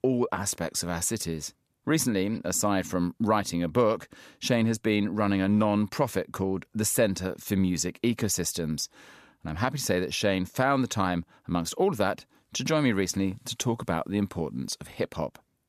all aspects of our cities. Recently, aside from writing a book, Shane has been running a non profit called the Centre for Music Ecosystems. And I'm happy to say that Shane found the time, amongst all of that, to join me recently to talk about the importance of hip hop.